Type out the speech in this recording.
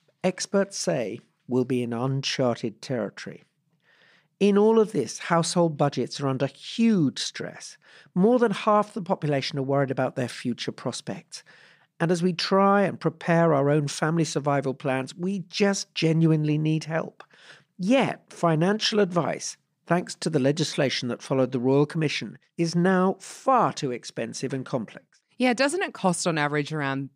experts say, Will be in uncharted territory. In all of this, household budgets are under huge stress. More than half the population are worried about their future prospects. And as we try and prepare our own family survival plans, we just genuinely need help. Yet, financial advice, thanks to the legislation that followed the Royal Commission, is now far too expensive and complex. Yeah, doesn't it cost on average